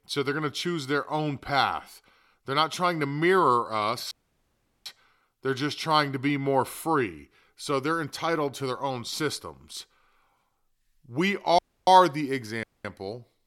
So they're going to choose their own path. They're not trying to mirror us. They're just trying to be more free. So they're entitled to their own systems. We are the example,